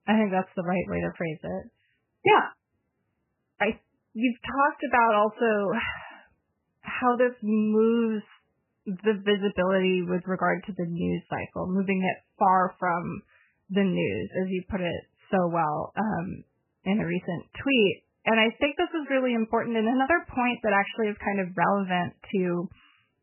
I think that's the right way to phrase it. Yeah, I. You've talked about also how this moves the visibility with regard to the news cycle, moving it far from the news, as you put it so well um, in a recent tweet. And I think this is really important. And another point that actually is kind of relevant to